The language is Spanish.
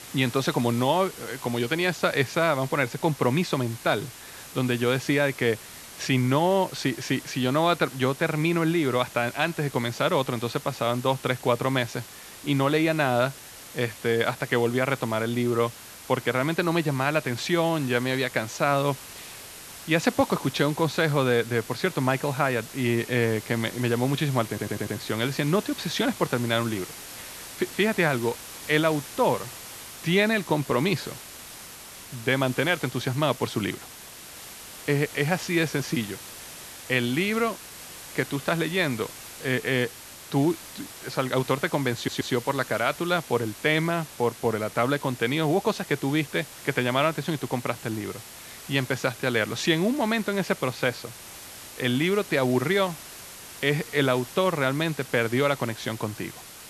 y entonces como no como yo tenía esa esa vamos a ponerse compromiso mental donde yo decía de que si no si si, si yo no voy a ter, yo termino el libro hasta antes de comenzar otro entonces pasaban dos tres cuatro meses y no leía nada este, hasta que volví a retomar el libro, porque realmente no me llamaba la atención, ya me había cansado. Y hace poco escuché un consejo de, de por cierto, Michael Hyatt, y, eh, que me, me llamó muchísimo la atención. Él decía, no te obsesiones por terminar un libro. Fíjate algo, el autor tiene el compromiso de mantenerte entusiasmado por su libro. Es, es así de sencillo. El libro que tú estás leyendo... Eh, eh, Tú, el autor te convenció por la carátula, por el tema, por, por la tabla de contenidos. ¿Hubo cosas que tuviste que te llamaron la atención y tú compraste el libro y empezaste a leerlo? Si en un momento en ese proceso el libro te aburrió, es el autor realmente perdió la conexión contigo.